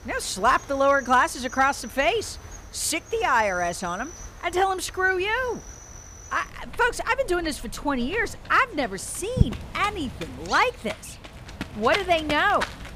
no, know, slap the lower classes across the face, sick the IRS on them. I tell them screw you, I, folks. I've been doing this for twenty years. I've never seen anything like this. What do they know?